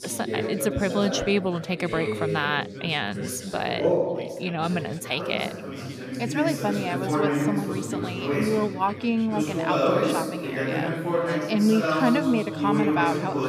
so it's a privilege to be able to take a break from that. And, but, you know, I'm going to take it. It's really funny. I was with someone recently and we were walking like an outdoor shopping area. And we kind of made a comment about how